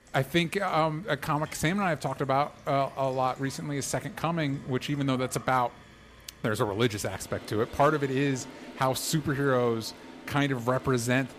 I think um, a comic Sam and I have talked about uh, a lot recently is Second Coming, which even though that's about there's a religious aspect to it, part of it is how superheroes kind of represent